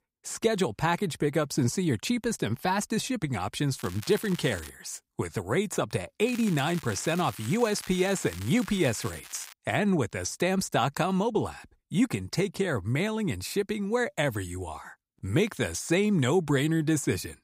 Schedule package pickups and see your cheapest and fastest shipping options from different carriers. With rates up to 89% off USPS and UPS rates. And with the Stamps.com mobile app, you can take care of mailing and shipping wherever you are. Make the same no brainer decision